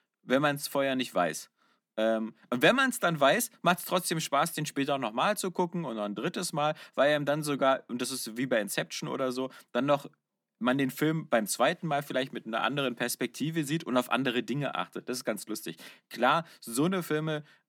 wenn man es vorher nicht weiß. Und wenn man es dann weiß, macht es trotzdem Spaß, den später nochmal zu gucken und ein drittes Mal, weil er dann sogar, und das ist wie bei Inception oder so, dann noch. Man den Film beim zweiten Mal vielleicht mit einer anderen Perspektive sieht und auf andere Dinge achtet. Das ist ganz lustig. Klar, so eine Filme